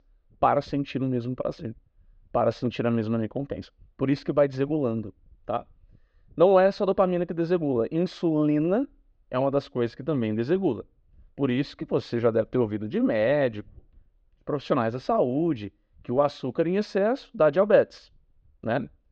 para sentir o mesmo prazer, para sentir a mesma recompensa. Por isso que vai desregulando, tá? Não é só a dopamina que desregula. Insulina é uma das coisas que também desregula. Por isso que você já deve ter ouvido de médico, profissionais da saúde... Que o açúcar em excesso dá diabetes, né?